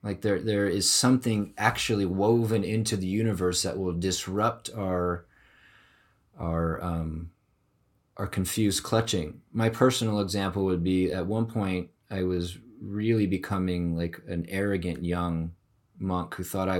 Like, there, there is something actually woven into the universe that will disrupt our, our, um, our confused clutching. My personal example would be at one point, I was really becoming like an arrogant young monk who thought